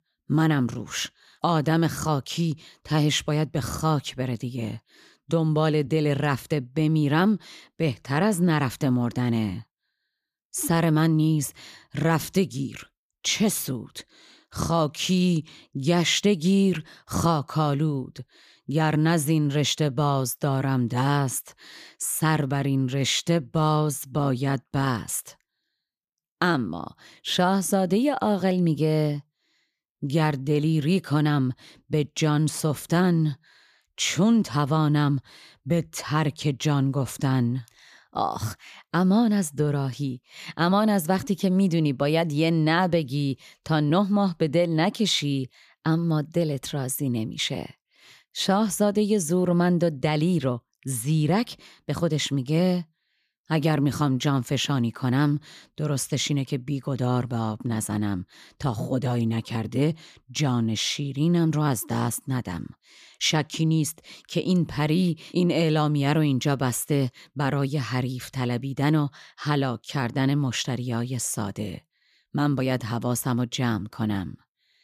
منم روش آدم خاکی تهش باید به خاک بره دیگه دنبال دل رفته بمیرم بهتر از نرفته مردنه سر من نیز رفته گیر چه سود خاکی گشته گیر خاکالود گر نز این رشته باز دارم دست سر بر این رشته باز باید بست اما شاهزاده عاقل میگه گر دلیری کنم به جان سفتن چون توانم به ترک جان گفتن آخ امان از دوراهی امان از وقتی که میدونی باید یه نه بگی تا نه ماه به دل نکشی اما دلت راضی نمیشه شاهزاده زورمند و دلیر و زیرک به خودش میگه اگر میخوام جان فشانی کنم درستشینه که بیگدار به آب نزنم تا خدایی نکرده جان شیرینم رو از دست ندم شکی نیست که این پری این اعلامیه رو اینجا بسته برای حریف تلبیدن و هلاک کردن مشتری های ساده من باید حواسم رو جمع کنم